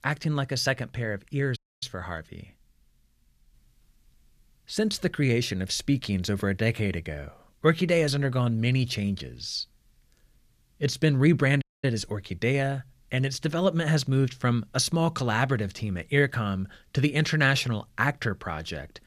acting like a second pair of ears for Harvey. Since the creation of Speakings over a decade ago, Orchidea has undergone many changes. It's been rebranded as Orchidea, and its development has moved from a small collaborative team at EARCOM to the International Actor Project,